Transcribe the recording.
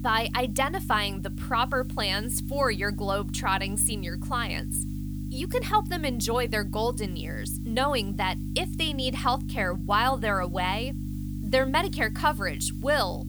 By identifying the proper plans for your globe-trotting senior clients, you can help them enjoy their golden years, knowing that if they need health care while they’re away, their Medicare coverage will